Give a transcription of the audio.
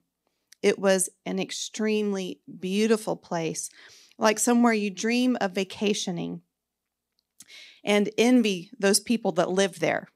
It was an extremely beautiful place, like somewhere you dream of vacationing and envy those people that live there.